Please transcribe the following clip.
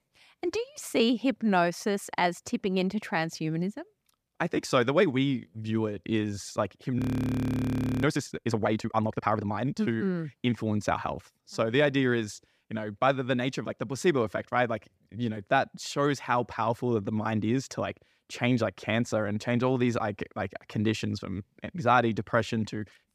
And do you see hypnosis as tipping into transhumanism? I think so. The way we view it is like hypnosis is a way to unlock the power of the mind to mm-hmm. influence our health. So okay. the idea is you know by the, the nature of like the placebo effect right like you know that shows how powerful the mind is to like change like cancer and change all of these like like conditions from anxiety depression to